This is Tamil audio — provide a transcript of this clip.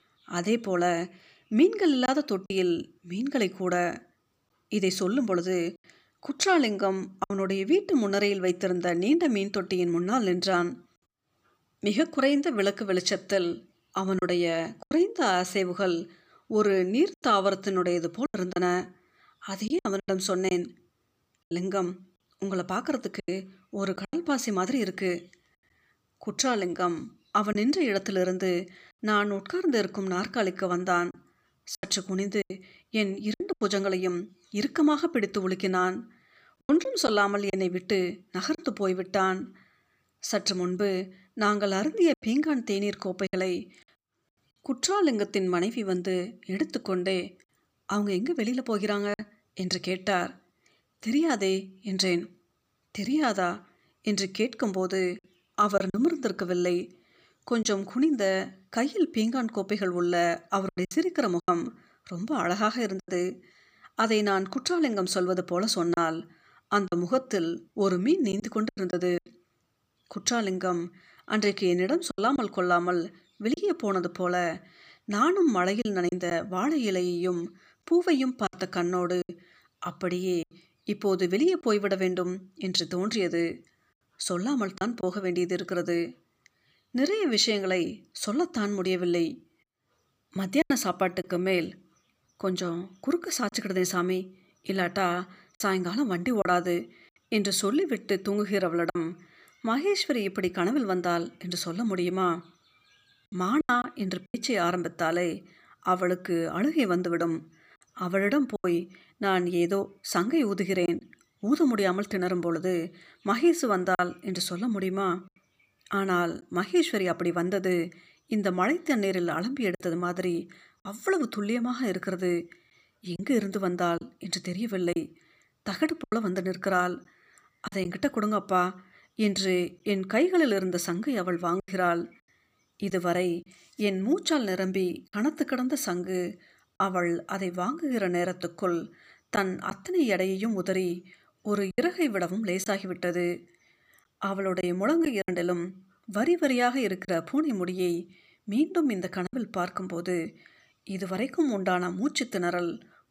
அதேபோல மீன்கள் இல்லாத தொட்டியில் மீன்களை கூட இதை சொல்லும் பொழுது குற்றாலிங்கம் அவனுடைய வீட்டு முன்னரையில் வைத்திருந்த நீண்ட மீன் தொட்டியின் முன்னால் நின்றான் மிக குறைந்த விளக்கு வெளிச்சத்தில் அவனுடைய குறைந்த அசைவுகள் ஒரு நீர்த்தாவரத்தினுடையது போல இருந்தன அதையே அவனிடம் சொன்னேன் லிங்கம் உங்களை பார்க்கறதுக்கு ஒரு கடல் பாசி மாதிரி இருக்கு குற்றாலிங்கம் அவன் நின்ற இடத்திலிருந்து நான் உட்கார்ந்து இருக்கும் நாற்காலிக்கு வந்தான் சற்று குனிந்து என் இரண்டு புஜங்களையும் இறுக்கமாக பிடித்து உலுக்கினான் ஒன்றும் சொல்லாமல் என்னை விட்டு நகர்ந்து போய்விட்டான் சற்று முன்பு நாங்கள் அருந்திய பீங்கான் தேநீர் கோப்பைகளை குற்றாலிங்கத்தின் மனைவி வந்து எடுத்துக்கொண்டே அவங்க எங்கே வெளியில் போகிறாங்க என்று கேட்டார் தெரியாதே என்றேன் தெரியாதா என்று கேட்கும்போது அவர் நிமிர்ந்திருக்கவில்லை கொஞ்சம் குனிந்த கையில் பீங்கான் கோப்பைகள் உள்ள அவருடைய சிரிக்கிற முகம் ரொம்ப அழகாக இருந்தது அதை நான் குற்றாலிங்கம் சொல்வது போல சொன்னால் அந்த முகத்தில் ஒரு மீன் நீந்து கொண்டு இருந்தது குற்றாலிங்கம் அன்றைக்கு என்னிடம் சொல்லாமல் கொள்ளாமல் வெளியே போனது போல நானும் மலையில் நனைந்த வாழை இலையையும் பூவையும் பார்த்த கண்ணோடு அப்படியே இப்போது வெளியே போய்விட வேண்டும் என்று தோன்றியது சொல்லாமல்தான் போக வேண்டியது இருக்கிறது நிறைய விஷயங்களை சொல்லத்தான் முடியவில்லை மத்தியான சாப்பாட்டுக்கு மேல் கொஞ்சம் குறுக்க சாட்சிக்கிடுதேன் சாமி இல்லாட்டா சாயங்காலம் வண்டி ஓடாது என்று சொல்லிவிட்டு தூங்குகிறவளிடம் மகேஸ்வரி இப்படி கனவில் வந்தால் என்று சொல்ல முடியுமா மானா என்று பேச்சை ஆரம்பித்தாலே அவளுக்கு அழுகை வந்துவிடும் அவளிடம் போய் நான் ஏதோ சங்கை ஊதுகிறேன் ஊத முடியாமல் திணறும் பொழுது மகேசு வந்தால் என்று சொல்ல முடியுமா ஆனால் மகேஸ்வரி அப்படி வந்தது இந்த மழை தண்ணீரில் அலம்பி எடுத்தது மாதிரி அவ்வளவு துல்லியமாக இருக்கிறது எங்கு இருந்து வந்தால் என்று தெரியவில்லை தகடு போல வந்து நிற்கிறாள் அதை என்கிட்ட கொடுங்கப்பா என்று என் கைகளில் இருந்த சங்கை அவள் வாங்குகிறாள் இதுவரை என் மூச்சால் நிரம்பி கணத்து கிடந்த சங்கு அவள் அதை வாங்குகிற நேரத்துக்குள் தன் அத்தனை எடையையும் உதறி ஒரு இறகை விடவும் லேசாகிவிட்டது அவளுடைய முழங்க இரண்டிலும் வரி வரியாக இருக்கிற பூனி முடியை மீண்டும் இந்த கனவில் பார்க்கும்போது இதுவரைக்கும் உண்டான மூச்சு திணறல்